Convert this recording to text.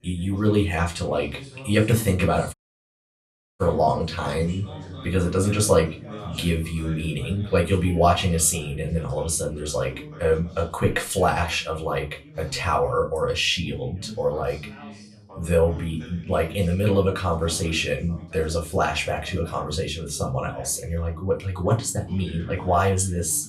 you really have to, like, you have to think about it for a long time because it doesn't just, like, give you meaning like you'll be watching a scene and then all of a sudden there's like a, a quick flash of like a tower or a shield or like they will be like in the middle of a conversation there's a flashback to a conversation with someone else and you're like what like what does that mean like why is this